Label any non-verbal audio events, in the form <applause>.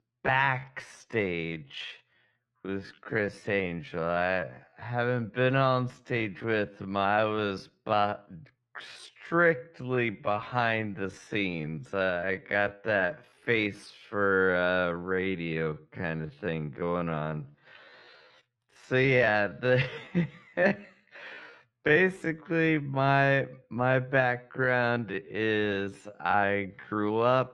backstage with Chris Angel. I haven't been on stage with him. I was bu- strictly behind the scenes. I got that face for uh, radio kind of thing going on. So yeah. The- <laughs> Basically my my background is I grew